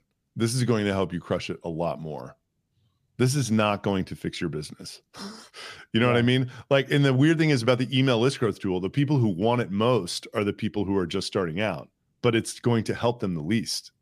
this is going to help you crush it a lot more this is not going to fix your business you know yeah. what i mean like and the weird thing is about the email list growth tool the people who want it most are the people who are just starting out but it's going to help them the least.